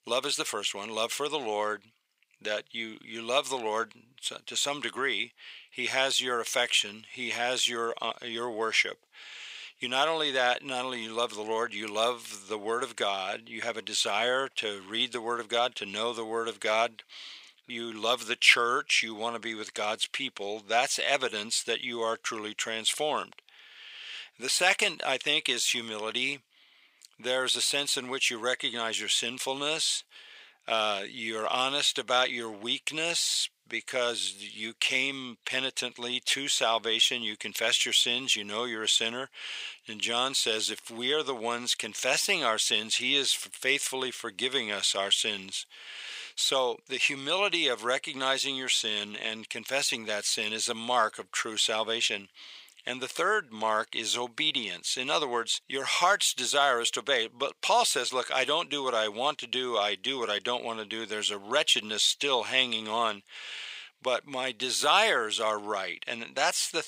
love is the first one love for the lord that you, you love the lord to some degree he has your affection he has your, uh, your worship you not only that not only you love the lord you love the word of god you have a desire to read the word of god to know the word of god you love the church you want to be with god's people that's evidence that you are truly transformed the second i think is humility there is a sense in which you recognize your sinfulness uh, you're honest about your weakness because you came penitently to salvation. You confessed your sins. You know you're a sinner. And John says if we are the ones confessing our sins, he is faithfully forgiving us our sins. So the humility of recognizing your sin and confessing that sin is a mark of true salvation. And the third mark is obedience. In other words, your heart's desire is to obey. But Paul says, Look, I don't do what I want to do. I do what I don't want to do. There's a wretchedness still hanging on. But my desires are right. And that's the